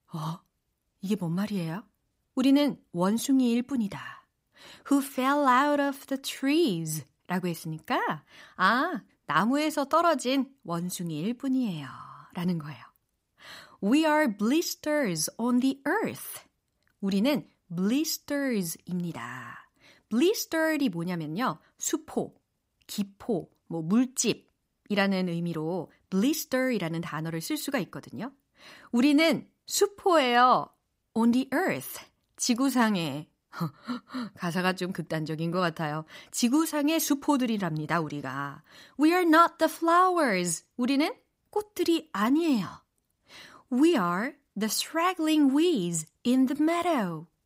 이게 뭔 말이에요? 우리는 원숭이일 뿐이다 Who fell out of the trees 라고 했으니까, 아, 나무에서 떨어진 원숭이일 뿐이에요. 라는 거예요. We are blisters on the earth. 우리는 blisters입니다. blister 이 뭐냐면요. 수포, 기포, 물집이라는 의미로 blister 이라는 단어를 쓸 수가 있거든요. 우리는 수포예요. on the earth. 지구상에. 가사가 좀 극단적인 것 같아요. 지구상의 수포들이랍니다, 우리가. We are not the flowers. 우리는 꽃들이 아니에요. We are the straggling weeds in the meadow.